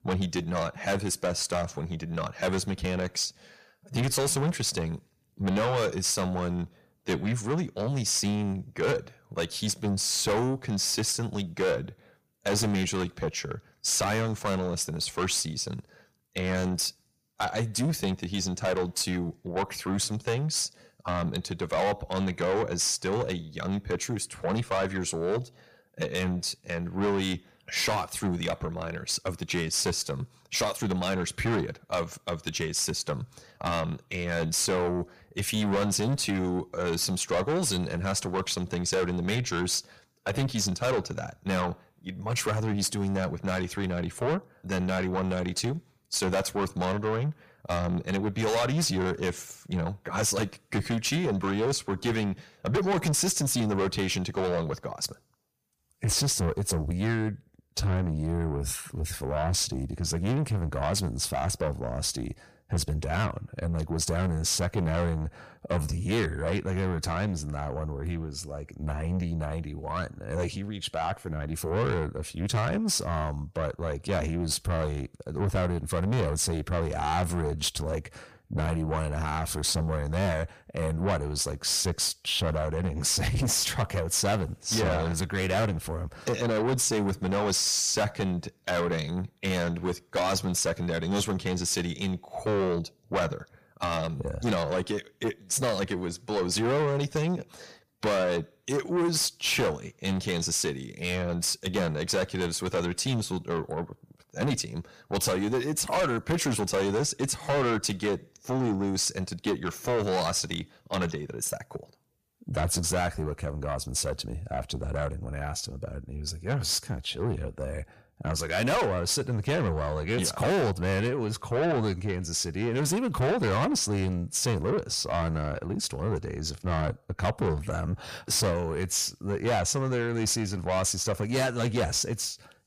when he did not have his best stuff, when he did not have his mechanics. I think it's also interesting. Manoa is someone. That we've really only seen good. Like he's been so consistently good as a major league pitcher, Cy Young finalist in his first season, and I, I do think that he's entitled to work through some things um, and to develop on the go as still a young pitcher who's 25 years old and and really shot through the upper minors of the jay's system shot through the minors period of of the jay's system um, and so if he runs into uh, some struggles and, and has to work some things out in the majors i think he's entitled to that now you'd much rather he's doing that with 93-94 than 91-92 so that's worth monitoring um, and it would be a lot easier if you know guys like kacuci and brios were giving a bit more consistency in the rotation to go along with gossman it's just a it's a weird time of year with with velocity because like even Kevin Gosman's fastball velocity has been down and like was down in his second outing of the year right like there were times in that one where he was like 90 91 like he reached back for 94 a few times um but like yeah he was probably without it in front of me i would say he probably averaged like 91 and a half or somewhere in there and what it was like six shutout innings he struck out seven so yeah. it was a great outing for him and, and i would say with manoa's second outing and with gosman's second outing those were in kansas city in cold weather um yeah. you know like it, it it's not like it was below zero or anything but it was chilly in kansas city and again executives with other teams will, or, or any team will tell you that it's harder pitchers will tell you this it's harder to get fully loose, and to get your full velocity on a day that is that cold. That's exactly what Kevin Gosman said to me after that outing when I asked him about it. And he was like, yeah, it's kind of chilly out there. And I was like, I know. I was sitting in the camera well. Like, it's yeah. cold, man. It was cold in Kansas City. And it was even colder, honestly, in St. Louis on uh, at least one of the days, if not a couple of them. So it's, the, yeah, some of the early season velocity stuff, like, yeah, like, yes, it's,